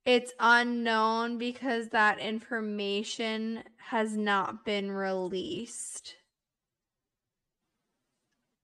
it's unknown because that information has not been released.